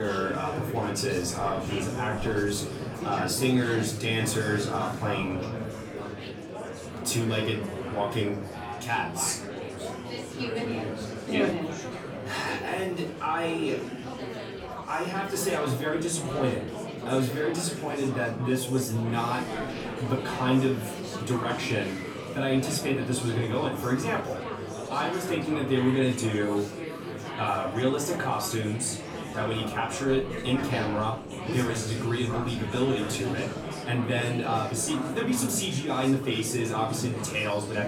uh, performances of these actors, uh, singers, dancers uh, playing two legged walking cats. With hands. With human hands. Human yeah. hands. And I i have to say i was very disappointed i was very disappointed that this was not the kind of direction that i anticipated that this was going to go in for example i was thinking that they were going to do uh, realistic costumes that when you capture it in camera there is a degree of believability to it, and then uh, the C- there'd be some CGI in the faces. Obviously, the tails would